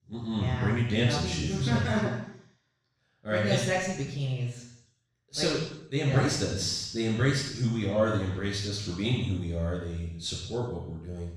Bring you dancing shoes. Bring you right, sexy bikinis. Like- so. They embraced yeah. us. They embraced who we are. They embraced us for being who we are. They support what we're doing